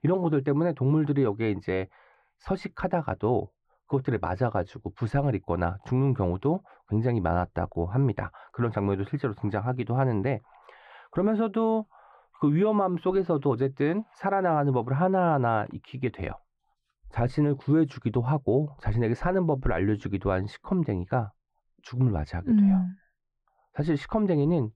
이런 것들 때문에 동물들이 여기에 이제 서식하다가도 그것들을 맞아가지고 부상을 입거나 죽는 경우도 굉장히 많았다고 합니다. 그런 장면도 실제로 등장하기도 하는데 그러면서도 그 위험함 속에서도 어쨌든 살아나가는 법을 하나하나 익히게 돼요. 자신을 구해주기도 하고 자신에게 사는 법을 알려주기도 한 시컴댕이가 죽음을 맞이하게 돼요. 음. 사실 시컴쟁이는